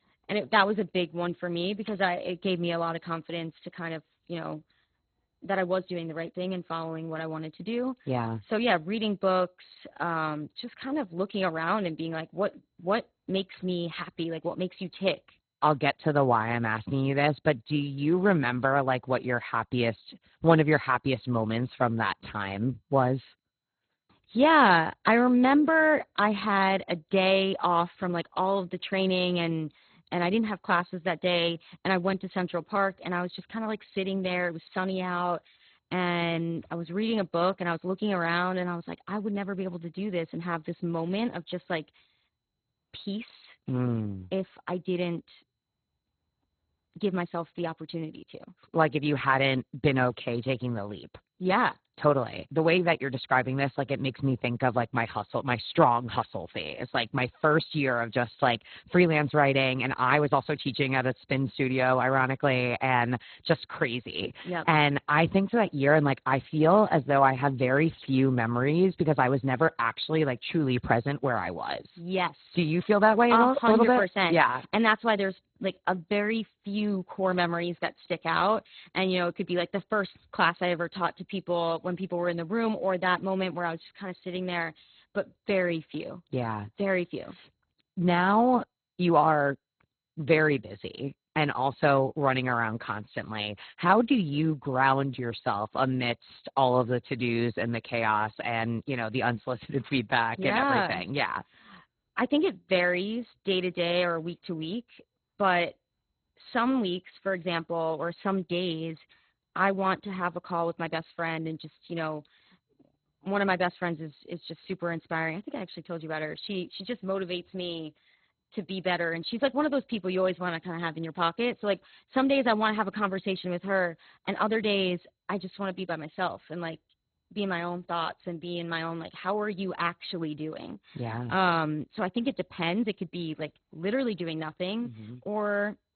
and it, that was a big one for me because i it gave me a lot of confidence to kind of you know that i was doing the right thing and following what i wanted to do yeah so yeah reading books um just kind of looking around and being like what what makes me happy like what makes you tick I'll get to the why I'm asking you this, but do you remember like what your happiest, one of your happiest moments from that time was? Yeah. I remember I had a day off from like all of the training and, and I didn't have classes that day. And I went to Central Park and I was just kind of like sitting there. It was sunny out and I was reading a book and I was looking around and I was like, I would never be able to do this and have this moment of just like peace mm. if I didn't. Give myself the opportunity to. Like, if you hadn't been okay taking the leap. Yeah. Totally. The way that you're describing this, like it makes me think of like my hustle, my strong hustle phase. Like my first year of just like freelance writing and I was also teaching at a spin studio, ironically, and just crazy. Yep. And I think to that year and like I feel as though I have very few memories because I was never actually like truly present where I was. Yes. Do you feel that way? A hundred percent. Yeah. And that's why there's like a very few core memories that stick out. And you know, it could be like the first class I ever taught to people. When when people were in the room, or that moment where I was just kind of sitting there, but very few. Yeah, very few. Now you are very busy and also running around constantly. How do you ground yourself amidst all of the to dos and the chaos and, you know, the unsolicited feedback yeah. and everything? Yeah. I think it varies day to day or week to week, but some weeks, for example, or some days, I want to have a call with my best friend and just, you know, one of my best friends is is just super inspiring. I think I actually told you about her. She she just motivates me to be better and she's like one of those people you always want to kind of have in your pocket. So like some days I want to have a conversation with her and other days I just want to be by myself and like be in my own thoughts and be in my own like how are you actually doing? Yeah. Um so I think it depends. It could be like literally doing nothing mm-hmm. or